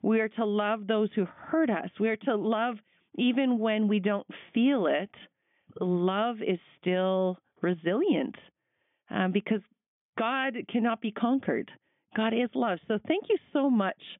We are to love those who hurt us. We are to love even when we don't feel it. Love is still resilient um, because God cannot be conquered. God is love. So thank you so much